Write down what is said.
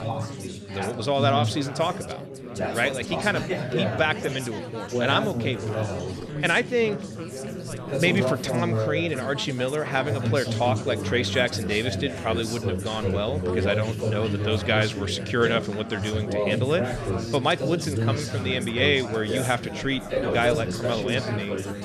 then what was all that offseason talk about right like he kind of he backed them into a corner and i'm okay with that and i think maybe for tom crean and archie miller having a player talk like trace jackson-davis did probably wouldn't have gone well because i don't know that those guys were secure enough in what they're doing to handle it but Mike Woodson coming from the NBA where you have to treat a guy like Carmelo Anthony